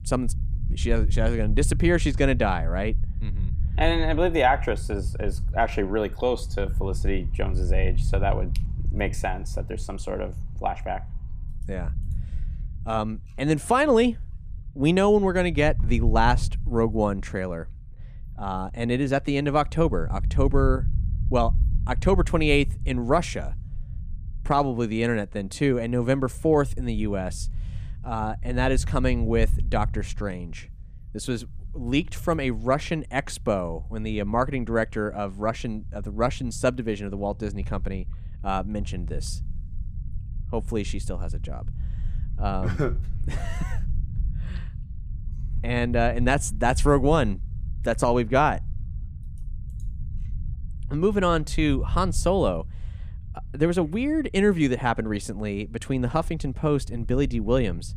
some she has, she's going to disappear she's going to die right mhm and i believe the actress is is actually really close to felicity jones's age so that would make sense that there's some sort of flashback yeah um and then finally we know when we're going to get the last rogue one trailer uh and it is at the end of october october well october 28th in russia probably the internet then too and november 4th in the us uh, and that is coming with dr strange this was leaked from a russian expo when the uh, marketing director of russian of the russian subdivision of the walt disney company uh, mentioned this hopefully she still has a job um, and uh, and that's that's rogue one that's all we've got and moving on to han solo uh, there was a weird interview that happened recently between the huffington post and billy d williams